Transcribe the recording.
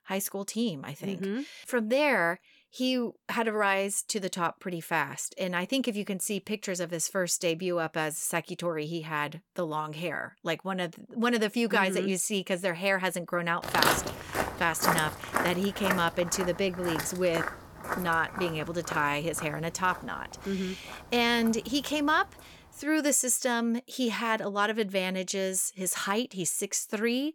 high school team, I think. Mm-hmm. From there, he had a rise to the top pretty fast, and I think if you can see pictures of his first debut up as Sakutori, he had the long hair, like one of the, one of the few guys mm-hmm. that you see because their hair hasn't grown out fast, fast enough that he came up into the big leagues with. Not being able to tie his hair in a top knot, mm-hmm. and he came up through the system. He had a lot of advantages. His height, he's six three,